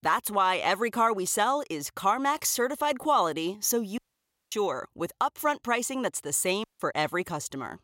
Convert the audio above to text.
That's why every car we sell is CarMax certified quality so you sure with upfront pricing that's the same for every customer.